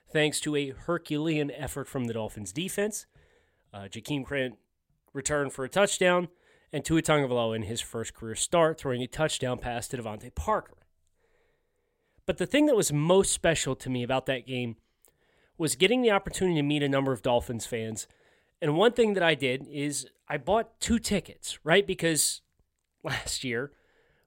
thanks to a Herculean effort from the dolphins defense. Uh, Jakim Krant returned for a touchdown and Tua Tagovailoa in his first career start throwing a touchdown pass to Devontae Parker. But the thing that was most special to me about that game was getting the opportunity to meet a number of dolphins fans. And one thing that I did is I bought two tickets, right? Because Last year